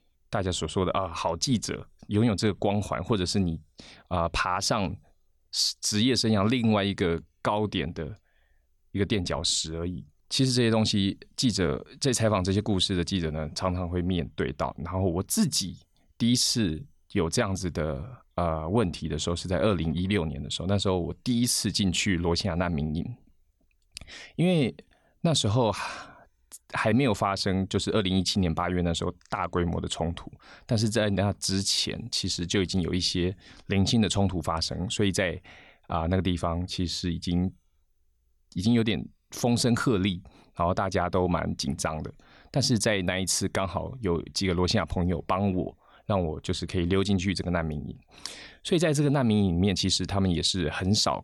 大家所说的啊，好记者拥有这个光环，或者是你啊、呃、爬上职业生涯另外一个高点的一个垫脚石而已。其实这些东西，记者在采访这些故事的记者呢，常常会面对到。然后我自己第一次有这样子的呃问题的时候，是在二零一六年的时候，那时候我第一次进去罗西亚那民营，因为那时候。还没有发生，就是二零一七年八月那时候大规模的冲突，但是在那之前，其实就已经有一些零星的冲突发生，所以在啊、呃、那个地方，其实已经已经有点风声鹤唳，然后大家都蛮紧张的。但是在那一次，刚好有几个罗西亚朋友帮我，让我就是可以溜进去这个难民营，所以在这个难民营里面，其实他们也是很少